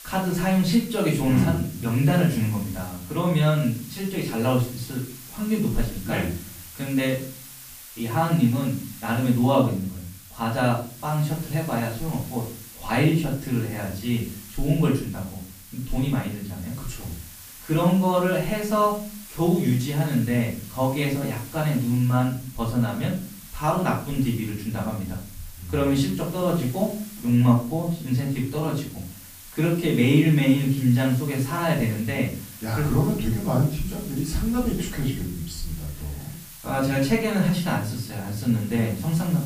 카드 사용 실적이 좋은 음. 명단을 주는 겁니다. 그러면 실적이 잘 나올 확률 높아지니까. 그런데 네. 이 하은님은 나름의 노하하고 있는 거예요. 과자 빵 셔틀 해봐야 소용없고 과일 셔틀을 해야지 좋은 걸 준다고 돈이 많이 들잖아요. 그렇죠. 그런 거를 해서 겨우 유지하는데, 거기에서 약간의 눈만 벗어나면, 바로 나쁜 DB를 준다고 합니다. 음. 그러면 실적 떨어지고, 욕 맞고, 인센티브 떨어지고, 그렇게 매일매일 긴장 속에서 살아야 되는데, 야, 그... 그러면 되게 많은 팀장들이 상납에 익숙해지게됩니다 또. 아, 제가 책에는 사실은 안 썼어요. 안 썼는데,